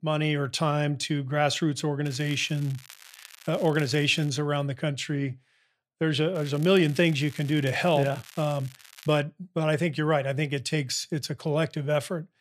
money or time to grassroots organization uh, organizations around the country. There's a, there's a million things you can do to help. Yeah. Um, But but I think you're right. I think it takes it's a collective effort.